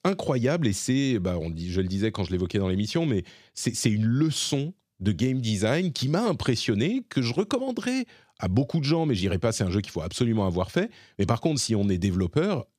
incroyable, et c'est, bah, on dit, je le disais quand je l'évoquais dans l'émission, mais c'est, c'est une leçon de game design qui m'a impressionné, que je recommanderais à beaucoup de gens, mais je dirais pas, c'est un jeu qu'il faut absolument avoir fait, mais par contre, si on est développeur,